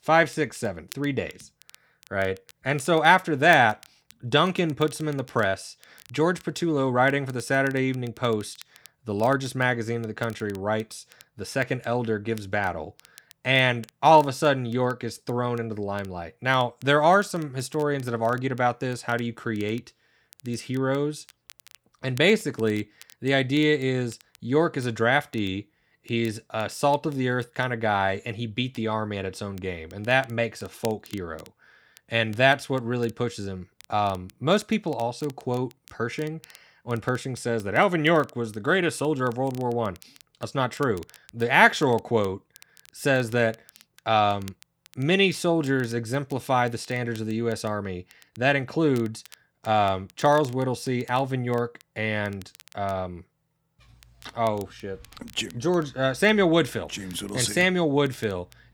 Five, six, seven, three days, right? And so after that, Duncan puts him in the press. George Petullo, writing for the Saturday Evening Post, the largest magazine in the country, writes, The second elder gives battle. And all of a sudden, York is thrown into the limelight. Now, there are some historians that have argued about this. How do you create these heroes? And basically, the idea is York is a draftee. He's a salt-of-the-earth kind of guy, and he beat the army at its own game. And that makes a folk hero. And that's what really pushes him. Um, most people also quote Pershing when Pershing says that Alvin York was the greatest soldier of World War I. That's not true. The actual quote, says that um, many soldiers exemplify the standards of the US Army that includes um, Charles Whittlesey, Alvin York and um, oh shit Jim. George uh, Samuel Woodfill James Whittlesey. And Samuel Woodfill